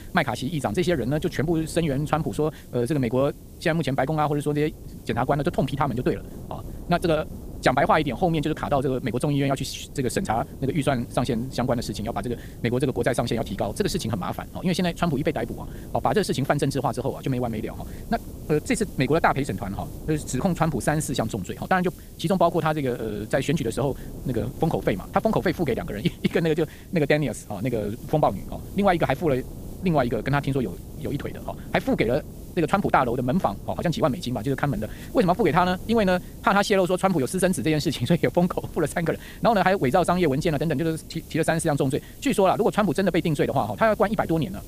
麦卡锡议长这些人呢，就全部声援川普说，说呃，这个美国。现在目前白宫啊，或者说这些检察官呢，就痛批他们就对了啊。那这个讲白话一点，后面就是卡到这个美国众议院要去这个审查那个预算上限相关的事情，要把这个美国这个国债上限要提高，这个事情很麻烦、啊、因为现在川普一被逮捕啊，啊把这个事情泛政治化之后啊，就没完没了哈、啊。那呃，这次美国的大陪审团哈，呃、啊，就是、指控川普三四项重罪哈、啊，当然就。其中包括他这个呃，在选举的时候，那个封口费嘛，他封口费付给两个人，一一个那个就那个 d a n i e s、哦、那个风暴女哈、哦，另外一个还付了另外一个跟他听说有有一腿的哈、哦，还付给了这个川普大楼的门房哦，好像几万美金吧，就是看门的，为什么要付给他呢？因为呢。怕他泄露说川普有私生子这件事情，所以也封口，付了三个人，然后呢还伪造商业文件啊等等，就是提提了三四项重罪。据说啦，如果川普真的被定罪的话，哈、哦，他要关一百多年